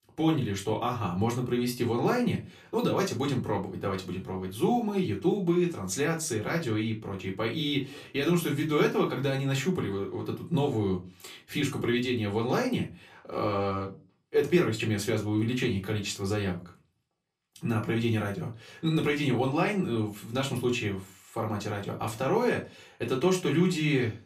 Поняли, что ага, можно провести в онлайне Ну давайте будем пробовать Давайте будем пробовать зумы, ютубы, трансляции Радио и прочее и, и я думаю, что ввиду этого, когда они нащупали Вот, вот эту новую фишку проведения В онлайне э, Это первое, с чем я связываю увеличение количества Заявок на проведение Радио, на проведение онлайн В нашем случае в формате радио А второе, это то, что люди